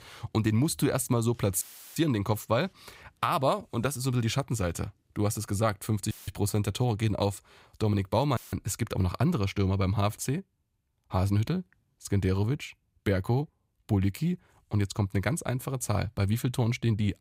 und den musst du erstmal so platzieren, den Kopfball. Aber, und das ist so ein bisschen die Schattenseite. Du hast es gesagt, 50 Prozent der Tore gehen auf Dominik Baumann. Es gibt auch noch andere Stürmer beim HFC. Hasenhütte, Skenderovic, Berko, Buliki. Und jetzt kommt eine ganz einfache Zahl. Bei wie vielen Toren stehen die